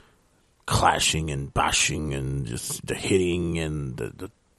clashing and bashing and just the hitting and the. the